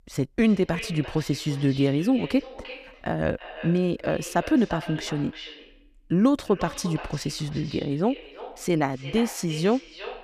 c'est une des parties du processus de guérison, okay euh, mais euh, ça peut ne pas fonctionner. L'autre partie du processus de guérison, c'est la décision